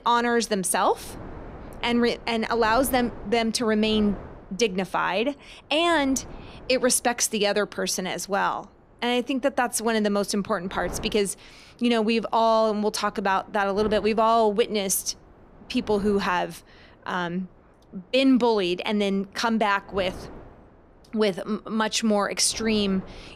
honors themselves and re, and allows them them to remain dignified and it respects the other person as well and I think that that's one of the most important parts because you know we've all and we'll talk about that a little bit we've all witnessed people who have um, been bullied and then come back with, with much more extreme,